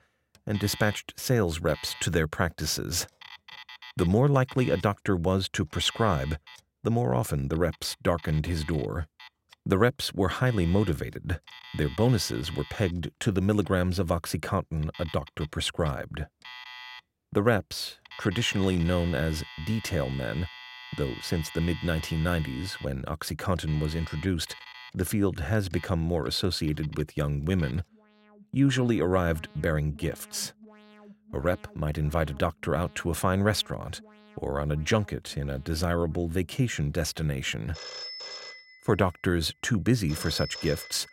and dispatched sales reps to their practices. The more likely a doctor was to prescribe, the more often the reps darkened his door. The reps were highly motivated. Their bonuses were pegged to the milligrams of Oxycontin a doctor prescribed. The reps, traditionally known as detail men, though since the mid-1990s, when Oxycontin was introduced, the field has become more associated with young women, usually arrived bearing gifts. A rep might invite a doctor out to a fine restaurant, or on a junket in a desirable vacation destination. For doctors too busy for such gifts,